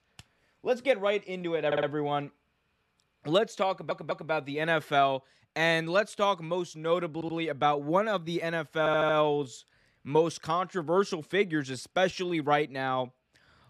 Let's get right into it, everyone. Let's talk about the NFL, and let's talk most notably about one of the NFL's most controversial figures, especially right now.